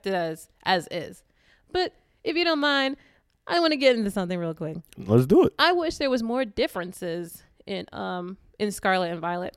it as as is. But if you don't mind, I want to get into something real quick. Let's do it. I wish there was more differences in. Um, in scarlet and violet.